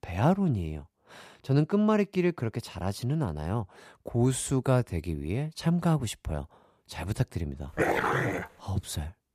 베아론이에요. 저는 끝말잇기를 그렇게 잘하지는 않아요. 고수가 되기 위해 참가하고 싶어요. 잘 부탁드립니다. 허, 9살